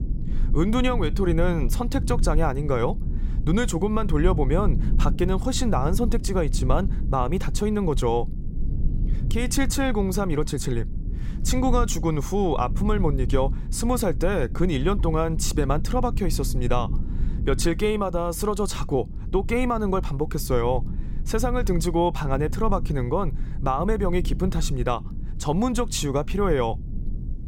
은둔형 외톨이는 선택적 장애 아닌가요? 눈을 조금만 돌려보면 밖에는 훨씬 나은 선택지가 있지만 마음이 닫혀있는 거죠. K77031577님. 친구가 죽은 후 아픔을 못 이겨 스무 살때근 1년 동안 집에만 틀어박혀 있었습니다. 며칠 게임하다 쓰러져 자고 또 게임하는 걸 반복했어요. 세상을 등지고 방 안에 틀어박히는 건 마음의 병이 깊은 탓입니다. 전문적 지유가 필요해요.